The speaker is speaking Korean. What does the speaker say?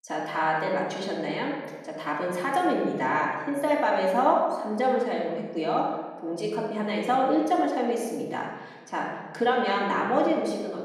자, 다들 맞추셨나요? 자, 답은 4점입니다. 흰쌀밥에서 3점을 사용을 했고요. 봉지커피 하나에서 1점을 사용했습니다. 자, 그러면 나머지 음식은